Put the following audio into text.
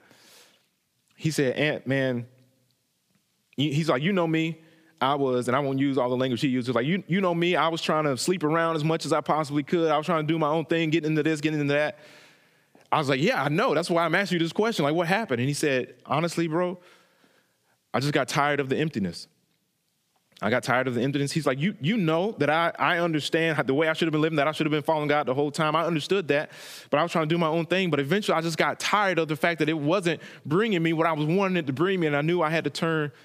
He said, Aunt, man, he's like, You know me. I was, and I won't use all the language he uses. Like, you, you know me. I was trying to sleep around as much as I possibly could. I was trying to do my own thing, getting into this, getting into that. I was like, Yeah, I know. That's why I'm asking you this question. Like, what happened? And he said, Honestly, bro, I just got tired of the emptiness. I got tired of the emptiness. He's like, you, you know that I, I understand how, the way I should have been living, that I should have been following God the whole time. I understood that, but I was trying to do my own thing. But eventually I just got tired of the fact that it wasn't bringing me what I was wanting it to bring me, and I knew I had to turn